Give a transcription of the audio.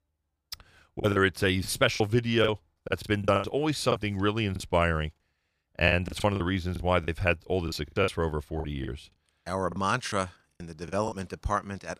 whether it's a special video that's been done, is always something really inspiring. And that's one of the reasons why they've had all this success for over forty years our mantra in the development department at